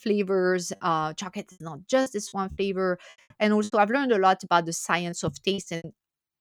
uh chocolate is not just this one flavor and also i've learned a lot about the science of taste and